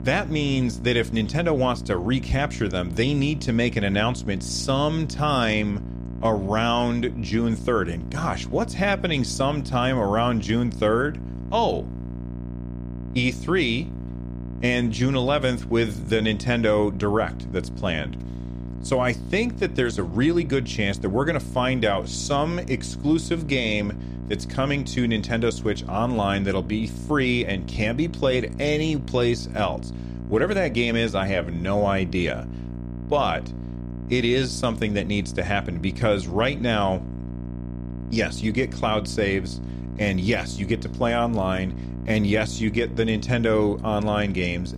that means that if Nintendo wants to recapture them, they need to make an announcement sometime. Around June third, and gosh, what's happening sometime around June third? Oh, E three, and June eleventh with the Nintendo Direct that's planned. So I think that there's a really good chance that we're going to find out some exclusive game that's coming to Nintendo Switch Online that'll be free and can't be played anyplace else. Whatever that game is, I have no idea, but. It is something that needs to happen because right now, yes, you get cloud saves and yes, you get to play online, and yes, you get the Nintendo online games.